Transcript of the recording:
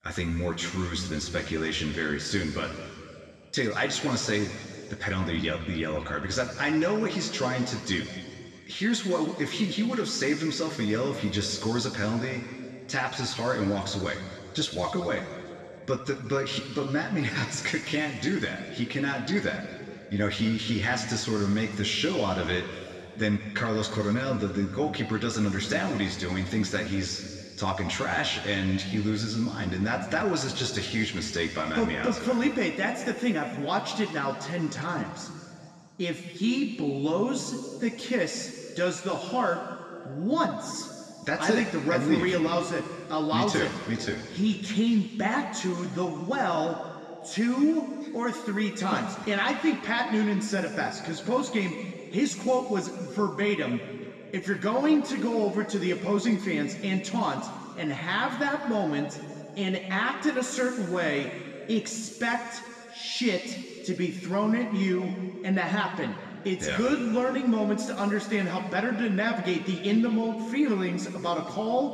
i think more truths than speculation very soon but taylor i just want to say the penalty, the yellow card, because I, I know what he's trying to do. Here's what: if he he would have saved himself a yellow if he just scores a penalty, taps his heart and walks away, just walk away. But the, but he, but Matt Miaska can't do that. He cannot do that. You know, he he has to sort of make the show out of it. Then Carlos Coronel, the, the goalkeeper, doesn't understand what he's doing. Thinks that he's. Talking trash and he loses his mind and that's that was just a huge mistake by Matt Miazga. But, but Felipe, that's the thing. I've watched it now ten times. If he blows the kiss, does the heart once? That's I it. think the referee allows it. Allow it. Me too. He came back to the well two or three times, and I think Pat Noonan said it best because post game his quote was verbatim if you're going to go over to the opposing fans and taunt and have that moment and act in a certain way expect shit to be thrown at you and to happen it's yeah. good learning moments to understand how better to navigate the in the mold feelings about a call